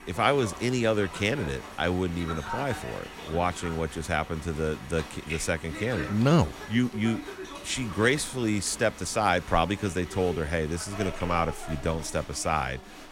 if I was any other candidate I wouldn't even apply for it. Watching what just happened to the the the second candidate, no. You you, she gracefully stepped aside, probably because they told her, hey, this is going to come out if you don't step aside.